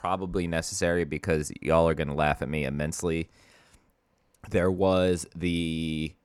necessary because y'all are going to laugh at me immensely there was the